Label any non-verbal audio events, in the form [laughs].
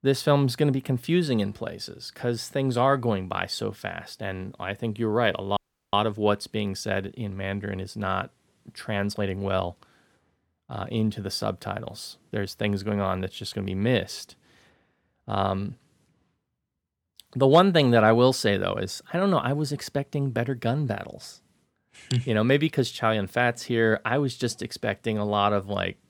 this film is going to be confusing in places because things are going by so fast and i think you're right a lot of what's being said in mandarin is not translating well uh, into the subtitles there's things going on that's just going to be missed Um, the one thing that i will say though is i don't know i was expecting better gun battles [laughs] you know maybe because chow yun-fat's here i was just expecting a lot of like